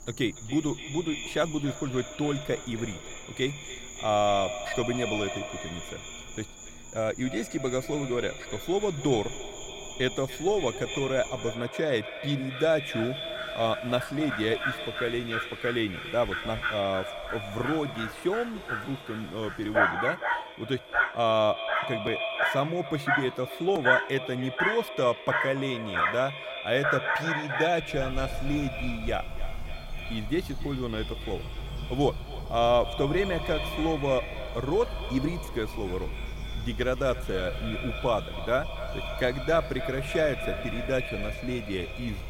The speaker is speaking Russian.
окей, okay, буду буду сейчас буду использовать только иврит, окей, okay? а, чтобы не было этой путаницы. То есть а, иудейские богословы говорят, что слово дор это слово, которое обозначает передачу наследие из поколения в поколение, да, вот на, а, в, вроде сем в русском а, переводе, да, вот то есть а, как бы само по себе это слово, это не просто поколение, да, а это передача наследия. И здесь использовано это слово. Вот. А, в то время как слово род, ивритское слово род, деградация не упадок, да, то есть когда прекращается передача наследия из